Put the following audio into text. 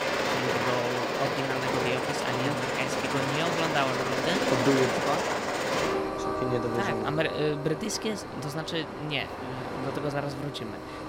czyli tego oryginalnego The Office, ani to amerykańskiego nie oglądałem nigdy. To były dwa? Szokie Tak, amery- Brytyjskie, to znaczy nie, do tego zaraz wrócimy.